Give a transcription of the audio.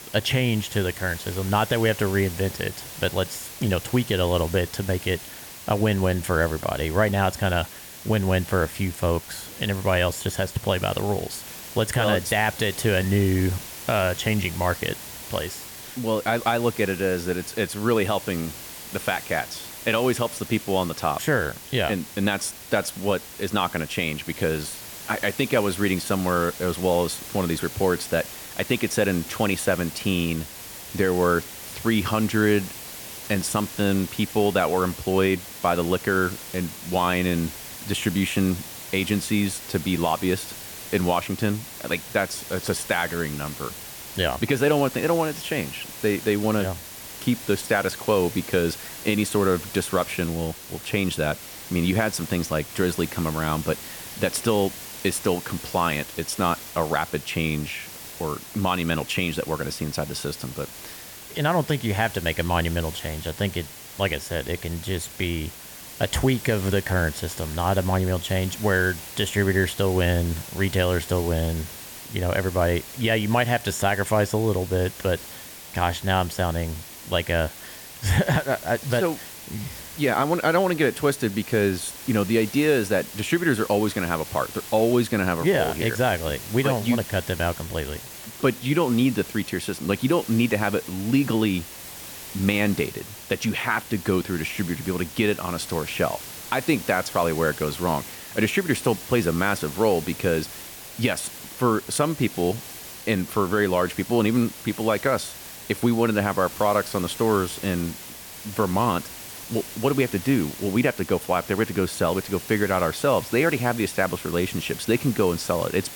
a change to the current system not that we have to reinvent it but let's you know tweak it a little bit to make it a win-win for everybody right now it's kind of win-win for a few folks and everybody else just has to play by the rules let's kind of well, adapt it to a new uh changing marketplace well I, I look at it as that it's it's really helping the fat cats. It always helps the people on the top. Sure. Yeah. And and that's that's what is not gonna change because I, I think I was reading somewhere as well as one of these reports that I think it said in twenty seventeen there were three hundred and something people that were employed by the liquor and wine and distribution agencies to be lobbyists in Washington. Like that's it's a staggering number. Yeah. Because they don't want th- they don't want it to change. They they want to yeah keep the status quo because any sort of disruption will will change that. I mean you had some things like Drizzly come around, but that still is still compliant. It's not a rapid change or monumental change that we're going to see inside the system. But and I don't think you have to make a monumental change. I think it like I said, it can just be a tweak of the current system, not a monumental change where distributors still win, retailers still win, you know, everybody yeah, you might have to sacrifice a little bit, but gosh, now I'm sounding like a but so yeah i want i don't want to get it twisted because you know the idea is that distributors are always going to have a part they're always going to have a role yeah here. exactly we but don't you, want to cut them out completely but you don't need the three-tier system like you don't need to have it legally mandated that you have to go through a distributor to be able to get it on a store shelf i think that's probably where it goes wrong a distributor still plays a massive role because yes for some people and for very large people and even people like us if we wanted to have our products on the stores in Vermont, well, what do we have to do? Well, we'd have to go fly up there. We have to go sell. We have to go figure it out ourselves. They already have the established relationships. They can go and sell it. It's